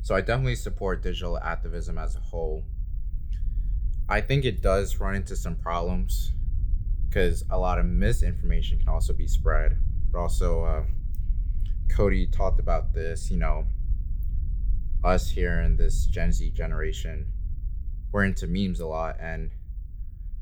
So I definitely support digital activism as a whole. I think it does run into some problems, because a lot of misinformation can also be spread. But also, uh, Cody talked about this. You know, us here in this Gen Z generation, we're into memes a lot, and